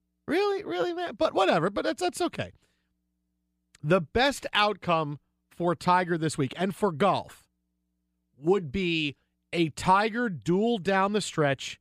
Really? Really? man? But whatever. But that's that's okay. The best outcome for Tiger this week and for golf would be a Tiger duel down the stretch.